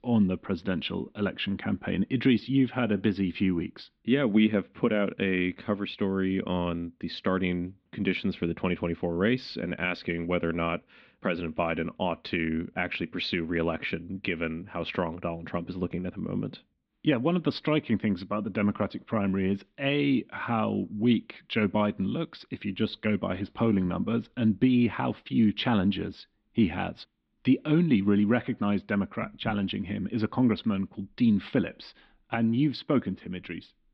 on the presidential election campaign. Idris, you've had a busy few weeks. Yeah, we have put out a cover story on the starting conditions for the 2024 race and asking whether or not President Biden ought to actually pursue re-election given how strong Donald Trump is looking at the moment. Yeah, one of the striking things about the Democratic primary is A, how weak Joe Biden looks if you just go by his polling numbers, and B, how few challenges he has. The only really recognized Democrat challenging him is a congressman called Dean Phillips. And you've spoken to him, Idris.